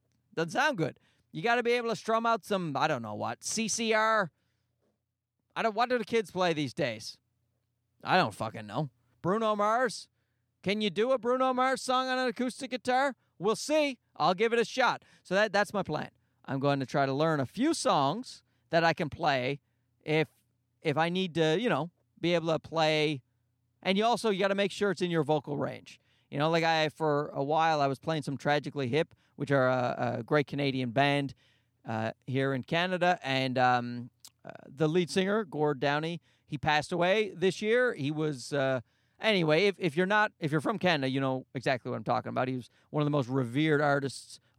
doesn't sound good. You got to be able to strum out some I don't know what CCR. I don't what do the kids play these days. I don't fucking know. Bruno Mars, can you do a Bruno Mars song on an acoustic guitar? We'll see. I'll give it a shot. So that that's my plan. I'm going to try to learn a few songs that I can play, if if I need to, you know, be able to play. And you also you got to make sure it's in your vocal range, you know. Like I, for a while, I was playing some Tragically Hip, which are a, a great Canadian band uh, here in Canada, and um, uh, the lead singer Gord Downey, he passed away this year. He was. Uh, Anyway, if, if you're not if you're from Canada, you know exactly what I'm talking about. He was one of the most revered artists